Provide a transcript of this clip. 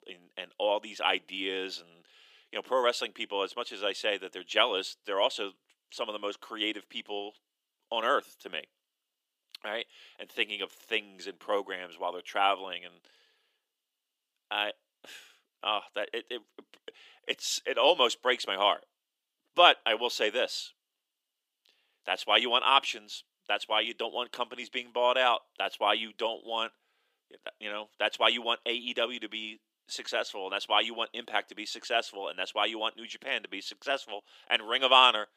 and, and all these ideas and you know pro wrestling people as much as i say that they're jealous they're also some of the most creative people on earth to me right and thinking of things and programs while they're traveling and i oh that it it it's, it almost breaks my heart but i will say this that's why you want options that's why you don't want companies being bought out that's why you don't want you know that's why you want aew to be successful and that's why you want impact to be successful and that's why you want new japan to be successful and ring of honor